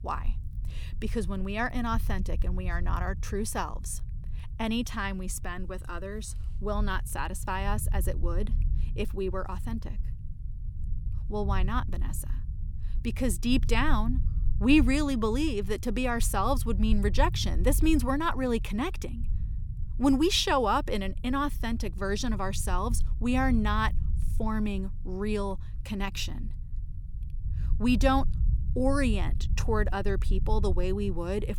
Why? Because when we are inauthentic and we are not our true selves, any time we spend with others will not satisfy us as it would if we were authentic. Well, why not, Vanessa? Because deep down, we really believe that to be ourselves would mean rejection. This means we're not really connecting. When we show up in an inauthentic version of ourselves, we are not forming real connection. We don't orient toward other people the way we would if